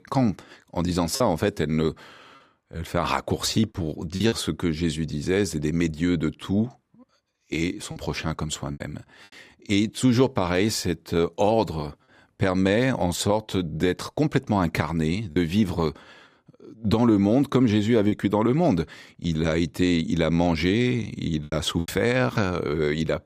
qu'en, en disant ça, en fait, elle, ne, elle fait un raccourci pour dire ce que Jésus disait, c'est des Dieu de tout et son prochain comme soi-même. Et toujours pareil, cet ordre permet en sorte d'être complètement incarné, de vivre... Dans le monde, comme Jésus a vécu dans le monde, il a été, il a mangé, il a souffert, euh, il a